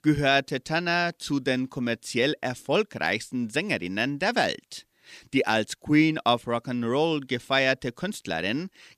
gehörte Tanner zu den kommerziell erfolgreichsten Sängerinnen der Welt. Die als Queen of Rock'n'Roll gefeierte Künstlerin